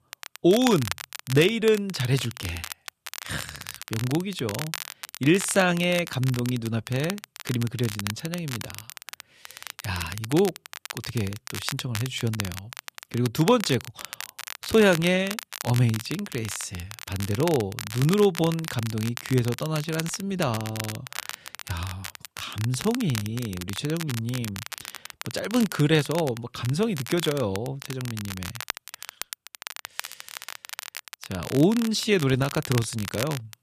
오은 내일은 잘해줄게. 하, 명곡이죠. 일상의 감동이 눈앞에 그림을 그려지는 찬양입니다. 야이곡 어떻게 또 신청을 해주셨네요. 그리고 두 번째 곡소향의 어메이징 그레이스 반대로 눈으로 본 감동이 귀에서 떠나질 않습니다. 야 감성이 우리 최정민 님뭐 짧은 글에서 뭐 감성이 느껴져요. 최정민 님의 자, 오은 씨의 노래는 아까 들었으니까요.